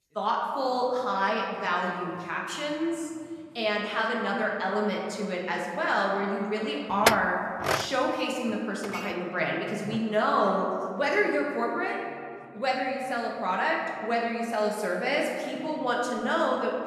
thoughtful, high value captions and have another element to it as well, where you really are showcasing the person behind the brand. Because we know whether you're corporate, whether you sell a product, whether you sell a service, people want to know the,